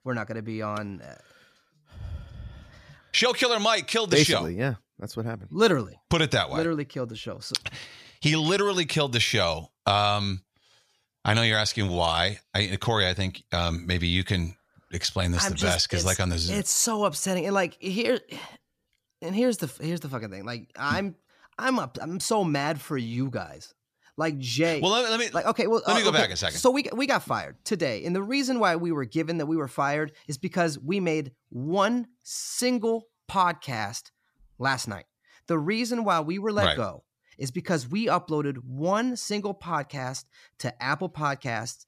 We're not gonna be on. Uh, Show killer Mike killed the Basically, show. Yeah, that's what happened. Literally, put it that way. Literally killed the show. So. he literally killed the show. Um, I know you're asking why, I, Corey. I think um, maybe you can explain this I'm the just, best. Because like on this, it's so upsetting. And like here, and here's the here's the fucking thing. Like I'm I'm up. I'm so mad for you guys. Like Jay. Well, let me like. Okay, well, let uh, me go okay. back a second. So we we got fired today, and the reason why we were given that we were fired is because we made one single podcast last night. The reason why we were let right. go is because we uploaded one single podcast to Apple Podcasts